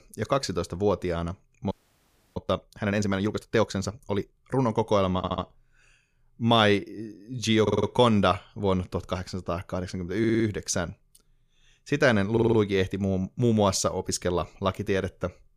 jo 12-vuotiaana, mutta hänen ensimmäinen julkaistu teoksensa oli runon kokoelma Mai Gioconda vuonna 1889. Sitä ennen Luigi ehti muun muassa opiskella lakitiedettä